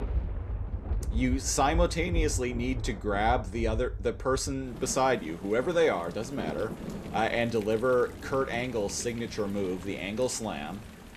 You simultaneously need to grab the other, the person beside you, whoever they are, doesn't matter, uh, and deliver Kurt Angle's signature move, the Angle Slam,